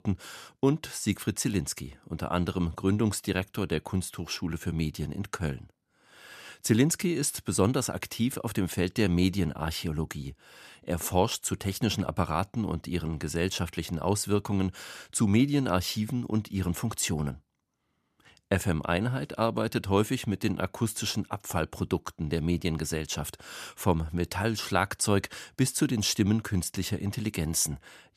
und Siegfried Zielinski, unter anderem Gründungsdirektor der Kunsthochschule für Medien in Köln. Zielinski ist besonders aktiv auf dem Feld der Medienarchäologie. Er forscht zu technischen Apparaten und ihren gesellschaftlichen Auswirkungen, zu Medienarchiven und ihren Funktionen. FM Einheit arbeitet häufig mit den akustischen Abfallprodukten der Mediengesellschaft, vom Metallschlagzeug bis zu den Stimmen künstlicher Intelligenzen.